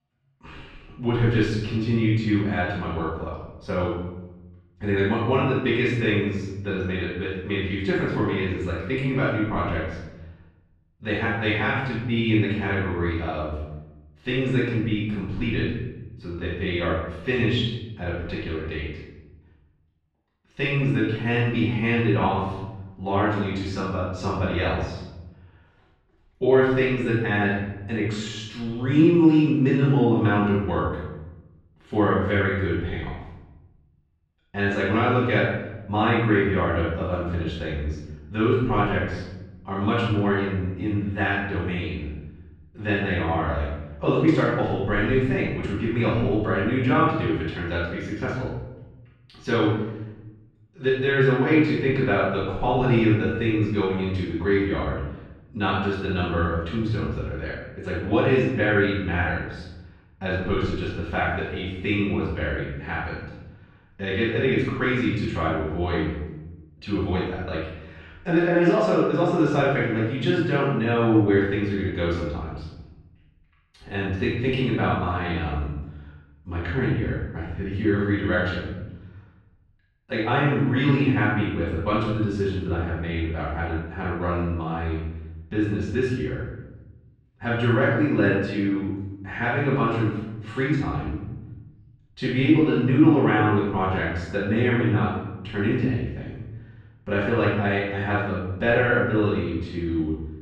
would have just continued to add to my workflow so i think like one of the biggest things that has made a made a huge difference for me is, is like thinking about new projects they have they have to be in the category of things that can be completed so that they, they are finished at a particular date things that can be handed off largely to some, somebody else or things that add an extremely minimal amount of work for a very good payoff and it's like when i look at my graveyard of, of unfinished things those projects are much more in, in that domain than they are like Oh, let me start up a whole brand new thing, which would give me a whole brand new job to do if it turns out to be successful. So th- there is a way to think about the quality of the things going into the graveyard, not just the number of tombstones that are there. It's like what is buried matters as opposed to just the fact that a thing was buried happened. Like, I, th- I think it's crazy to try to avoid to avoid that. Like and, th- and there's also there's also the side effect of like you just don't know where things are going to go sometimes. And th- thinking about my, um, my current year, right the year of redirection, like I am really happy with a bunch of the decisions that I have made about how to, how to run my business this year have directly led to having a bunch of free time to be able to noodle around with projects that may or may not turn into anything. but I feel like I, I have a better ability to